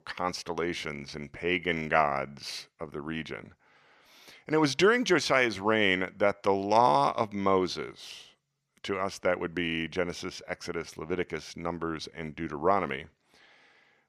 constellations and pagan gods of the region and it was during Josiah's reign that the law of Moses to us that would be genesis exodus leviticus numbers and deuteronomy